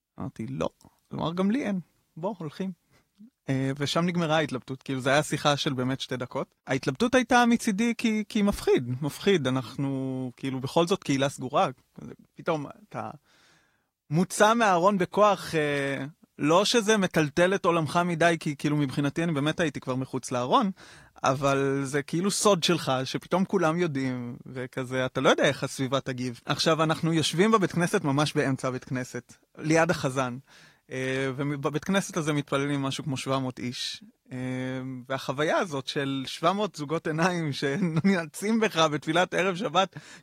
אמרתי, לא. כלומר, גם לי אין. בוא, הולכים. Uh, ושם נגמרה ההתלבטות. כאילו, זו הייתה שיחה של באמת שתי דקות. ההתלבטות הייתה מצידי כי, כי מפחיד, מפחיד. אנחנו, כאילו, בכל זאת קהילה סגורה. פתאום אתה מוצא מהארון בכוח... Uh... לא שזה מטלטל את עולמך מדי, כי כאילו מבחינתי אני באמת הייתי כבר מחוץ לארון, אבל זה כאילו סוד שלך, שפתאום כולם יודעים, וכזה, אתה לא יודע איך הסביבה תגיב. עכשיו, אנחנו יושבים בבית כנסת ממש באמצע הבית כנסת, ליד החזן, ובבית כנסת הזה מתפללים משהו כמו 700 איש. והחוויה הזאת של 700 זוגות עיניים שנאלצים בך בתפילת ערב שבת,